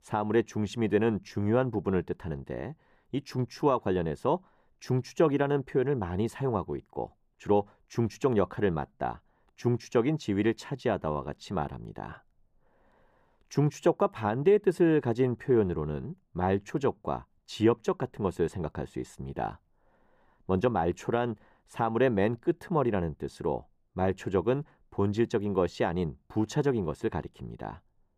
사물의 중심이 되는 중요한 부분을 뜻하는데, 이 중추와 관련해서 중추적이라는 표현을 많이 사용하고 있고, 주로 중추적 역할을 맡다, 중추적인 지위를 차지하다와 같이 말합니다. 중추적과 반대의 뜻을 가진 표현으로는 말초적과 지역적 같은 것을 생각할 수 있습니다. 먼저 말초란 사물의 맨 끝머리라는 뜻으로, 말초적은 본질적인 것이 아닌 부차적인 것을 가리킵니다.